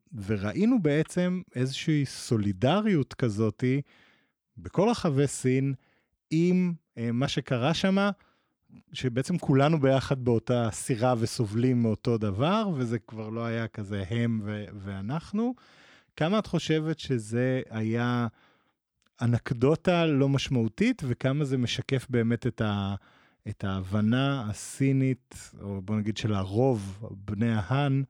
וראינו בעצם איזושהי סולידריות כזאתי בכל רחבי סין עם מה שקרה שמה, שבעצם כולנו ביחד באותה סירה וסובלים מאותו דבר, וזה כבר לא היה כזה הם ו- ואנחנו. כמה את חושבת שזה היה אנקדוטה לא משמעותית, וכמה זה משקף באמת את, ה- את ההבנה הסינית, או בוא נגיד של הרוב, בני ההאן,